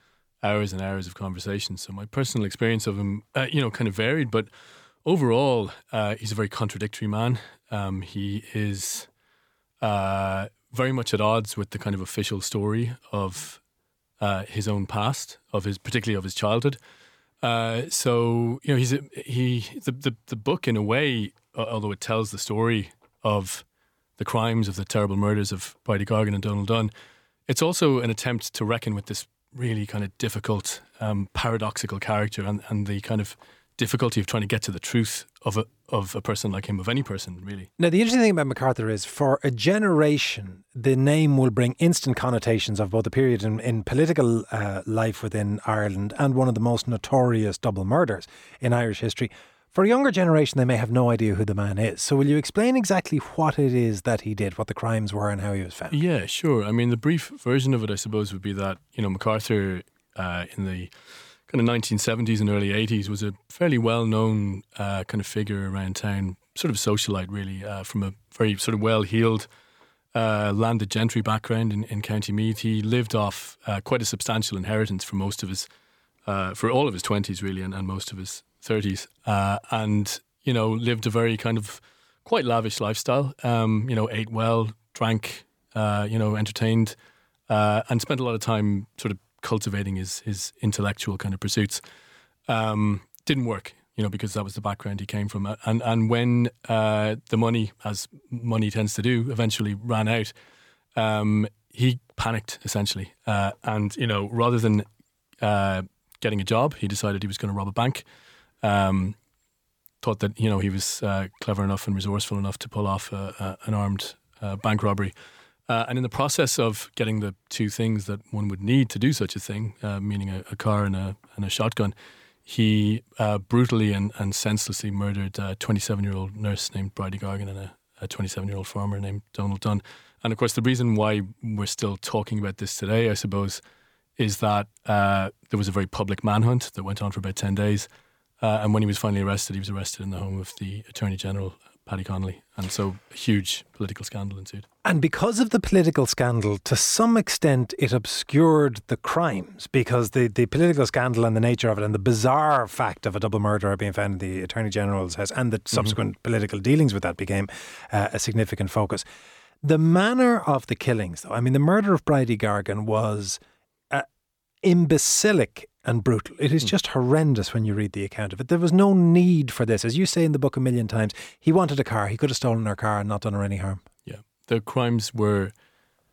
hours and hours of conversation. So my personal experience of him, uh, you know, kind of varied, but. Overall, uh, he's a very contradictory man. Um, he is uh, very much at odds with the kind of official story of uh, his own past, of his particularly of his childhood. Uh, so you know, he's a, he the, the the book in a way, uh, although it tells the story of the crimes of the terrible murders of Bloody Gargan and Donald Dunn, it's also an attempt to reckon with this really kind of difficult, um, paradoxical character and, and the kind of. Difficulty of trying to get to the truth of a, of a person like him, of any person, really. Now, the interesting thing about MacArthur is for a generation, the name will bring instant connotations of both the period in, in political uh, life within Ireland and one of the most notorious double murders in Irish history. For a younger generation, they may have no idea who the man is. So, will you explain exactly what it is that he did, what the crimes were, and how he was found? Yeah, sure. I mean, the brief version of it, I suppose, would be that, you know, MacArthur uh, in the in the 1970s and early 80s was a fairly well-known uh, kind of figure around town, sort of socialite, really, uh, from a very sort of well-heeled uh, landed gentry background in, in county meath. he lived off uh, quite a substantial inheritance for most of his, uh, for all of his 20s, really, and, and most of his 30s, uh, and, you know, lived a very kind of quite lavish lifestyle, um, you know, ate well, drank, uh, you know, entertained, uh, and spent a lot of time sort of Cultivating his, his intellectual kind of pursuits um, didn't work, you know, because that was the background he came from. And, and when uh, the money, as money tends to do, eventually ran out, um, he panicked essentially. Uh, and, you know, rather than uh, getting a job, he decided he was going to rob a bank. Um, thought that, you know, he was uh, clever enough and resourceful enough to pull off a, a, an armed uh, bank robbery. Uh, and in the process of getting the two things that one would need to do such a thing, uh, meaning a, a car and a, and a shotgun, he uh, brutally and, and senselessly murdered a 27 year old nurse named Bridie Gargan and a 27 year old farmer named Donald Dunn. And of course, the reason why we're still talking about this today, I suppose, is that uh, there was a very public manhunt that went on for about 10 days. Uh, and when he was finally arrested, he was arrested in the home of the Attorney General paddy connolly and so a huge political scandal ensued and because of the political scandal to some extent it obscured the crimes because the, the political scandal and the nature of it and the bizarre fact of a double murder being found in the attorney general's house and the subsequent mm-hmm. political dealings with that became uh, a significant focus the manner of the killings though i mean the murder of brady gargan was imbecilic and brutal. It is just horrendous when you read the account of it. There was no need for this, as you say in the book a million times. He wanted a car. He could have stolen her car and not done her any harm. Yeah, the crimes were